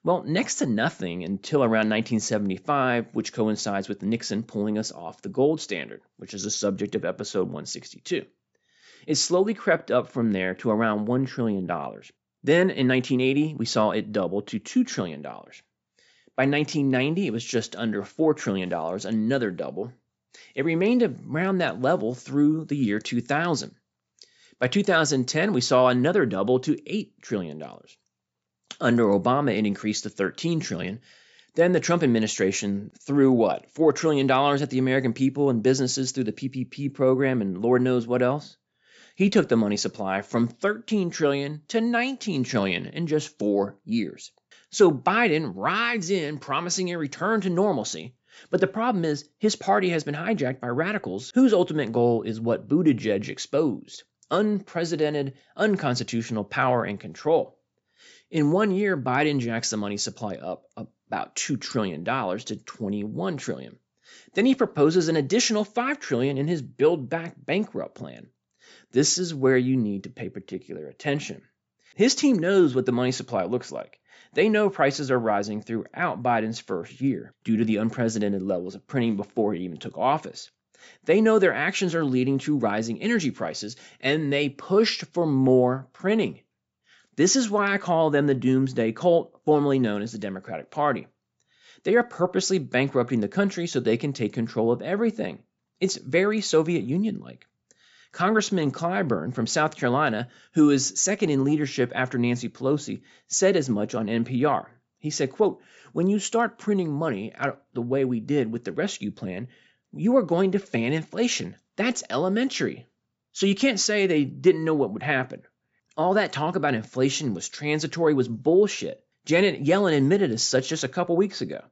Well, next to nothing until around 1975, which coincides with Nixon pulling us off the gold standard, which is the subject of episode 162. It slowly crept up from there to around $1 trillion. Then in 1980, we saw it double to $2 trillion. By 1990, it was just under $4 trillion, another double. It remained around that level through the year 2000. By 2010, we saw another double to $8 trillion. Under Obama, it increased to 13 trillion. Then the Trump administration threw what four trillion dollars at the American people and businesses through the PPP program and Lord knows what else. He took the money supply from 13 trillion to 19 trillion in just four years. So Biden rides in, promising a return to normalcy. But the problem is his party has been hijacked by radicals whose ultimate goal is what Buttigieg exposed: unprecedented, unconstitutional power and control. In one year, Biden jacks the money supply up about $2 trillion to $21 trillion. Then he proposes an additional $5 trillion in his Build Back Bankrupt plan. This is where you need to pay particular attention. His team knows what the money supply looks like. They know prices are rising throughout Biden's first year due to the unprecedented levels of printing before he even took office. They know their actions are leading to rising energy prices, and they pushed for more printing. This is why I call them the Doomsday cult, formerly known as the Democratic Party. They are purposely bankrupting the country so they can take control of everything. It's very Soviet Union-like. Congressman Clyburn from South Carolina, who is second in leadership after Nancy Pelosi, said as much on NPR. He said quote, "When you start printing money out the way we did with the rescue plan, you are going to fan inflation. That's elementary. So you can't say they didn't know what would happen. All that talk about inflation was transitory was bullshit. Janet Yellen admitted as such just a couple weeks ago.